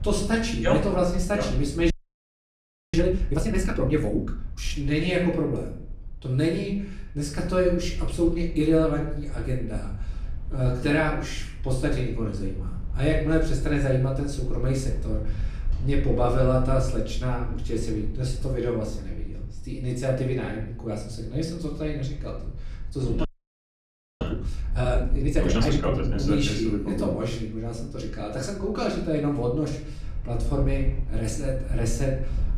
To stačí, Mně to vlastně stačí. Jo. My jsme žili, je vlastně dneska pro mě vouk už není jako problém. To není, dneska to je už absolutně irrelevantní agenda která no. už v podstatě nikoho nezajímá. A jakmile přestane zajímat ten soukromý sektor, mě pobavila ta slečna, určitě si, viděl, si to video vlastně neviděl, z té iniciativy nájemníků, já jsem se, nevím, jsem to tady neříkal, to, to zopakuju, ne. uh, iniciativy no nájemníků jasný, říkal, se, se je to možný, možná jsem to říkal, tak jsem koukal, že to je jenom vodnož platformy Reset, Reset,